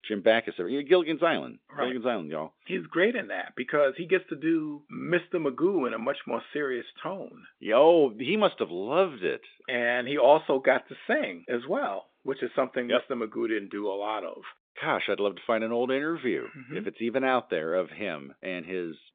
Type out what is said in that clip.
Jim Backus yeah, Gilligan's Island. Right. Gilligan's Island, y'all. He's great in that because he gets to do Mr. Magoo in a much more serious tone. Yo, he must have loved it. And he also got to sing as well, which is something yep. Mr. Magoo didn't do a lot of. Gosh, I'd love to find an old interview, mm-hmm. if it's even out there, of him and his